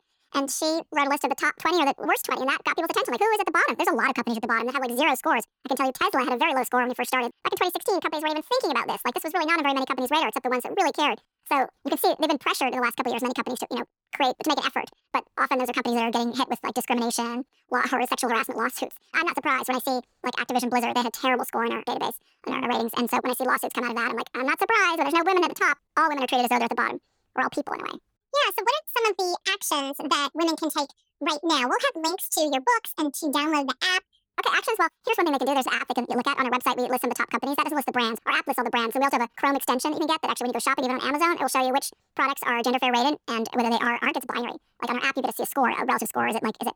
and she wrote a list of the top 20 or the worst 20, and that got people's attention. Like, who is at the bottom? There's a lot of companies at the bottom that have like zero scores. I can tell you, Tesla had a very low score when we first started back in 2016. Companies weren't even thinking about this. Like, this was really not in very many companies' radar except the ones that really cared. So. You can see they've been pressured in the last couple of years, many companies to, you know, create to make an effort. But often those are companies that are getting hit with like discrimination law or sexual harassment lawsuits. I'm not surprised when I see like Activision Blizzard, they had a terrible score in our database in our, our ratings. And so when I see lawsuits come out of that, I'm like, I'm not surprised when there's no women at the top, all women are treated as though they're at the bottom. Or all people in a way. Yeah, so what are some of the actions that women can take right now? We'll have links to your books and to download the app. Okay, actions well, here's one thing they can do there's the app they can look at on our website we list some of the top companies that doesn't list the brands. Our app lists all the brands and we also have a Chrome extension that you can get that actually when you go shopping even on Amazon it will show you which products are gender fair rated and whether they are or aren't it's binary. Like on our app, you get to see a score, a relative score. Is it like, is it